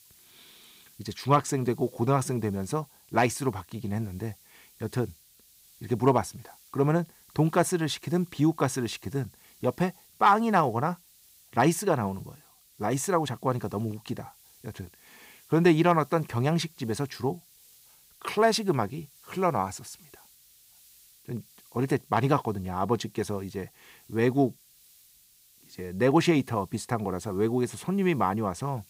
이제 중학생 되고 고등학생 되면서 라이스로 바뀌긴 했는데 여튼 이렇게 물어봤습니다. 그러면은 돈가스를 시키든 비우가스를 시키든 옆에 빵이 나오거나 라이스가 나오는 거예요. 라이스라고 자꾸 하니까 너무 웃기다. 여튼. 그런데 이런 어떤 경양식 집에서 주로 클래식 음악이 흘러나왔었습니다. 전 어릴 때 많이 갔거든요. 아버지께서 이제 외국 이제 네고시에이터 비슷한 거라서 외국에서 손님이 많이 와서